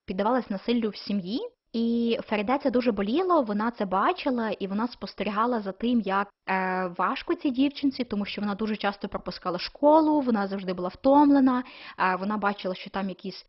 піддавалася насиллю в сім'ї. І Фердеця дуже боліло. Вона це бачила, і вона спостерігала за тим, як е, важко ці дівчинці, тому що вона дуже часто пропускала школу. Вона завжди була втомлена. Е, вона бачила, що там якісь